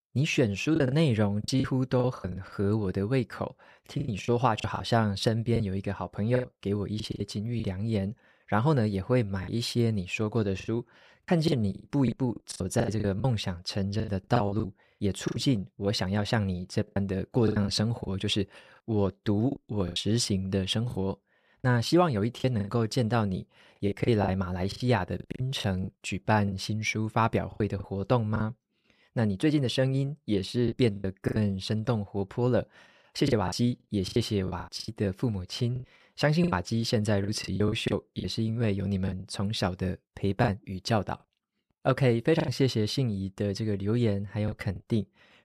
你选书的内容几乎都很合我的胃口，听你说话就好像身边有一个好朋友，给我一些金玉良言。然后呢，也会买一些你说过的书，看见你一步一步走在这个梦想成真的道路，也促进我想要像你这般的过这样的生活，就是我读我实行的生活。那希望有一天能够见到你，也可以来马来西亚的槟城举办新书发表会的活动吗？那你最近的声音也是变得更生动活泼了，谢谢瓦基，也谢谢瓦基的父母亲。相信瓦基现在如此优秀，也是因为有你们从小的陪伴与教导。OK，非常谢谢信怡的这个留言还有肯定